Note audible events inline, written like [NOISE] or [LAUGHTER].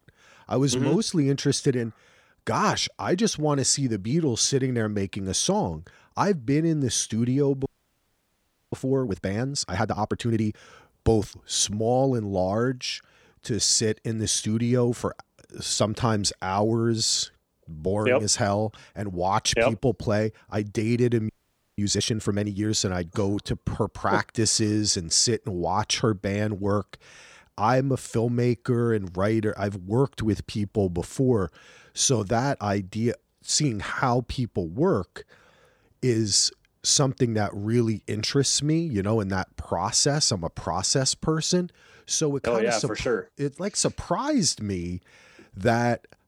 I was mm-hmm. mostly interested in, gosh, I just want to see the Beatles sitting there making a song. I've been in the studio before with bands. I had the opportunity, both small and large, to sit in the studio for sometimes hours, boring yep. as hell, and watch yep. people play. I dated a musician for many years and I'd go to her practices [LAUGHS] and sit and watch her band work. I'm a filmmaker and writer. I've worked with people before, so that idea, seeing how people work, is something that really interests me. You know, in that process, I'm a process person. So it oh, kind yeah, supp- of sure. it like surprised me that